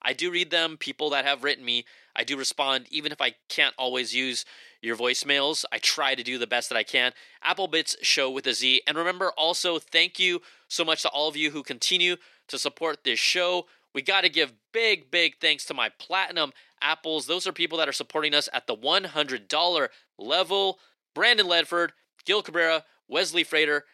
I do read them, people that have written me. I do respond even if I can't always use your voicemails. I try to do the best that I can. Apple Bits show with a Z. And remember also thank you so much to all of you who continue to support this show. We got to give big big thanks to my platinum apples. Those are people that are supporting us at the $100 level. Brandon Ledford, Gil Cabrera, Wesley Frater,